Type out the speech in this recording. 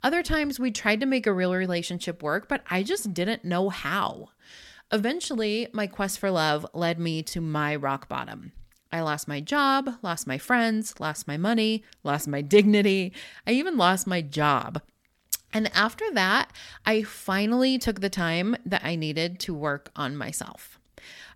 Other times we tried to make a real relationship work, but I just didn't know how. Eventually, my quest for love led me to my rock bottom. I lost my job, lost my friends, lost my money, lost my dignity. I even lost my job. And after that, I finally took the time that I needed to work on myself.